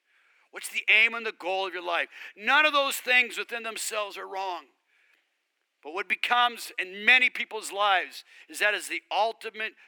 What's the aim and the goal of your life? None of those things within themselves are wrong. But what becomes in many people's lives is that is the ultimate